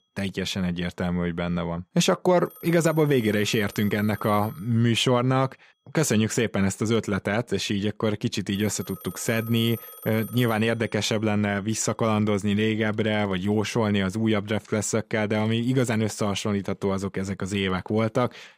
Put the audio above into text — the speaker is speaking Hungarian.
teljesen egyértelmű, hogy benne van. És akkor igazából végére is értünk ennek a műsornak. Köszönjük szépen ezt az ötletet, és így akkor kicsit így össze tudtuk szedni. Nyilván érdekesebb lenne visszakalandozni régebbre, vagy jósolni az újabb draft de ami igazán összehasonlítható, azok ezek az évek voltak,